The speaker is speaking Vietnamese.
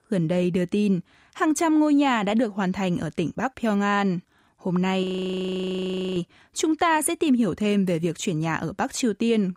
gần đây đưa tin, hàng trăm ngôi nhà đã được hoàn thành ở tỉnh Bắc Pyongan. Hôm nay, chúng ta sẽ tìm hiểu thêm về việc chuyển nhà ở Bắc Triều Tiên